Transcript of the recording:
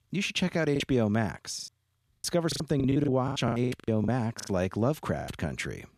you should check out HBO Max. Discover something new to watch on HBO Max like Lovecraft Country,